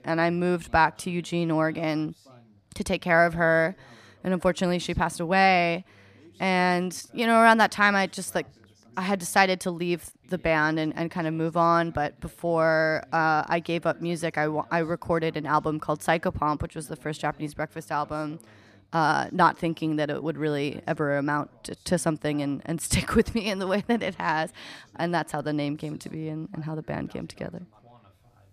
and I moved back to Eugene, Oregon to take care of her. And unfortunately, she passed away. And you know, around that time, I just like I had decided to leave the band and, and kind of move on. But before uh, I gave up music, I, I recorded an album called Psychopomp, which was the first Japanese Breakfast album. Uh, not thinking that it would really ever amount to, to something and, and stick with me in the way that it has, and that's how the name came to be and and how the band came together.